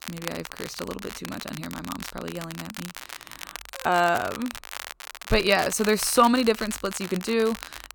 maybe I've cursed a little bit too much on here. My mom's probably yelling at me. Um But yeah, so there's so many different splits you can do.